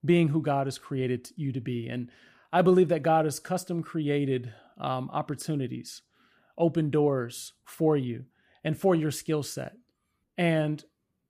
being who god has created you to be and i believe that god has custom created um, opportunities Open doors for you and for your skill set. And